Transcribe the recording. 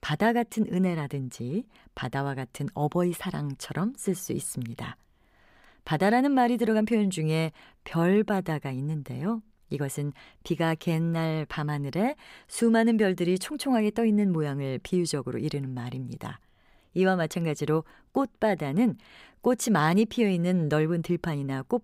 바다 같은 은혜라든지 바다와 같은 어버이 사랑처럼 쓸수 있습니다. 바다라는 말이 들어간 표현 중에 별바다가 있는데요. 이것은 비가 갠날 밤하늘에 수많은 별들이 총총하게 떠 있는 모양을 비유적으로 이르는 말입니다. 이와 마찬가지로 꽃바다는 꽃이 많이 피어있는 넓은 들판이나